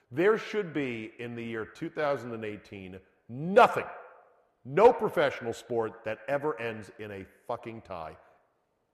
There should be, in the year 2018, nothing, no professional sport that ever ends in a fucking tie.